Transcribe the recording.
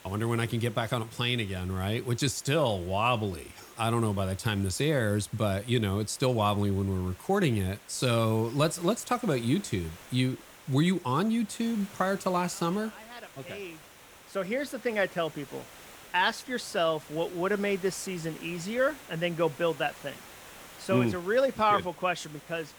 I wonder when I can get back on a plane again, right? Which is still wobbly. I don't know by the time this airs, but you know, it's still wobbly when we're recording it. So let's let's talk about YouTube. You were you on YouTube prior to last no, summer? I had a page. Okay. So here's the thing I tell people: ask yourself what would have made this season easier, and then go build that thing. So mm, it's a really powerful good. question because